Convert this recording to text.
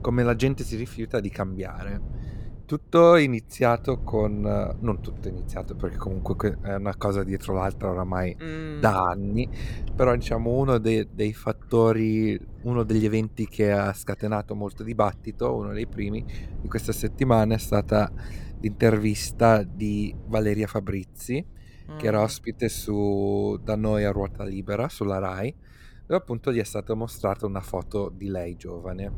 come la gente si rifiuta di cambiare. Tutto iniziato con, uh, non tutto iniziato perché comunque è una cosa dietro l'altra oramai mm. da anni. Però, Diciamo uno dei, dei fattori, uno degli eventi che ha scatenato molto dibattito. Uno dei primi di questa settimana è stata l'intervista di Valeria Fabrizi mm. che era ospite su Da noi a Ruota Libera sulla Rai, dove appunto gli è stata mostrata una foto di lei giovane.